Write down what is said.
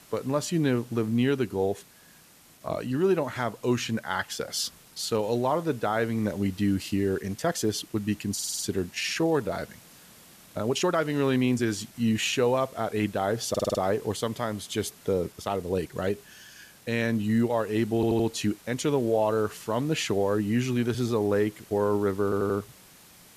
but unless you n- live near the Gulf, uh, you really don't have ocean access. So, a lot of the diving that we do here in Texas would be considered shore diving. Uh, what shore diving really means is you show up at a dive site or sometimes just the, the side of the lake, right? And you are able to enter the water from the shore. Usually, this is a lake or a river